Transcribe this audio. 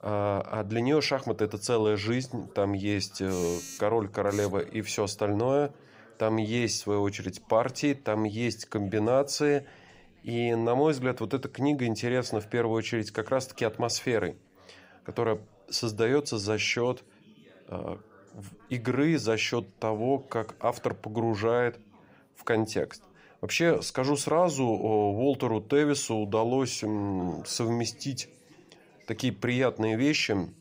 А для нее шахматы – это целая жизнь. Там есть «Король», «Королева» и все остальное – там есть, в свою очередь, партии, там есть комбинации, и, на мой взгляд, вот эта книга интересна в первую очередь как раз-таки атмосферой, которая создается за счет игры, за счет того, как автор погружает в контекст. Вообще, скажу сразу: Уолтеру Тэвису удалось совместить такие приятные вещи: